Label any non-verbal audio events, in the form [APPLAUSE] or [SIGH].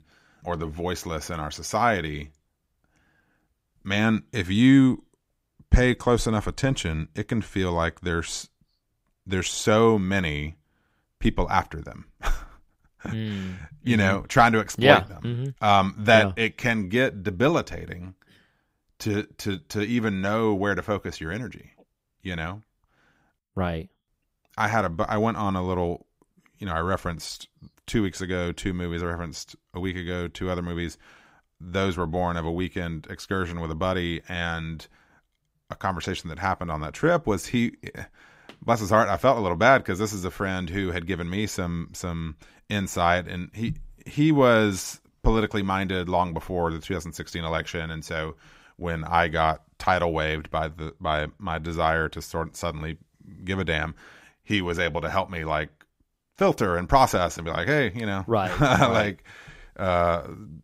or the voiceless in our society, man, if you pay close enough attention, it can feel like there's there's so many people after them, [LAUGHS] mm-hmm. you know, trying to explain yeah. them mm-hmm. um, that yeah. it can get debilitating to, to to even know where to focus your energy, you know, right. I had a. I went on a little, you know. I referenced two weeks ago two movies. I referenced a week ago two other movies. Those were born of a weekend excursion with a buddy and a conversation that happened on that trip. Was he bless his heart? I felt a little bad because this is a friend who had given me some some insight, and he he was politically minded long before the two thousand sixteen election. And so when I got tidal waved by the by my desire to sort suddenly give a damn he was able to help me like filter and process and be like hey you know right [LAUGHS] like right. uh